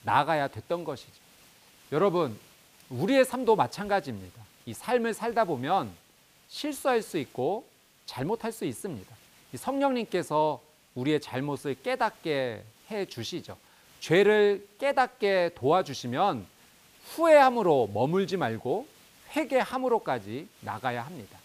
나가야 됐던 것이죠. 여러분 우리의 삶도 마찬가지입니다. 이 삶을 살다 보면 실수할 수 있고 잘못할 수 있습니다. 이 성령님께서 우리의 잘못을 깨닫게 해주시죠. 죄를 깨닫게 도와주시면 후회함으로 머물지 말고 회개함으로까지 나가야 합니다.